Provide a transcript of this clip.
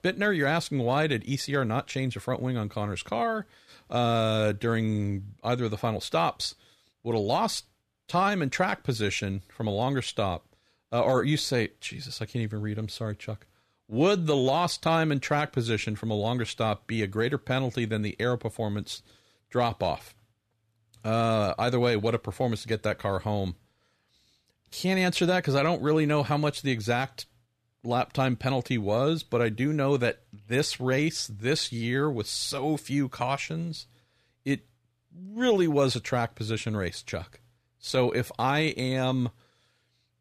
Bittner, you're asking why did ECR not change the front wing on Connor's car uh, during either of the final stops? Would a lost time and track position from a longer stop, uh, or you say, Jesus, I can't even read. I'm sorry, Chuck. Would the lost time and track position from a longer stop be a greater penalty than the air performance drop off? Uh, either way, what a performance to get that car home. Can't answer that because I don't really know how much the exact. Lap time penalty was, but I do know that this race this year with so few cautions, it really was a track position race, Chuck. So, if I am